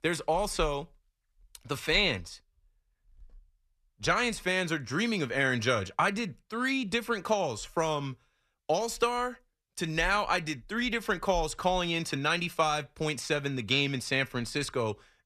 There's also the fans giants fans are dreaming of aaron judge i did three different calls from all star to now i did three different calls calling in to 95.7 the game in san francisco